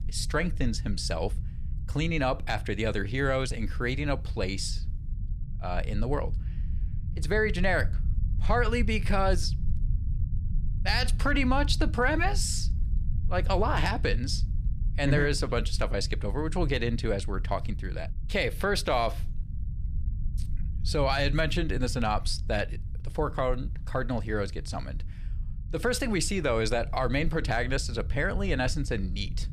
strengthens himself, cleaning up after the other heroes, and creating a place uh, in the world. It's very generic, partly because that's pretty much the premise. Like, a lot happens. And mm-hmm. there is a bunch of stuff I skipped over, which we'll get into as we're talking through that. Okay, first off, so, I had mentioned in the synopsis that the four cardinal heroes get summoned. The first thing we see, though, is that our main protagonist is apparently, in essence, a neat.